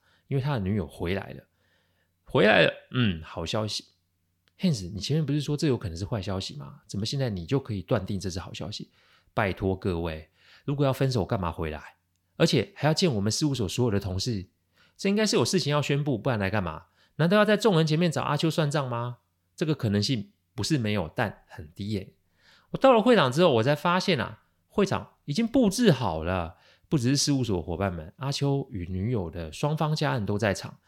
，因为他的女友回来了，回来了，嗯，好消息。h 子 n 你前面不是说这有可能是坏消息吗？怎么现在你就可以断定这是好消息？拜托各位，如果要分手，干嘛回来？而且还要见我们事务所所有的同事，这应该是有事情要宣布，不然来干嘛？难道要在众人前面找阿秋算账吗？这个可能性不是没有，但很低耶。我到了会场之后，我才发现啊，会场已经布置好了，不只是事务所的伙伴们，阿秋与女友的双方家人都在场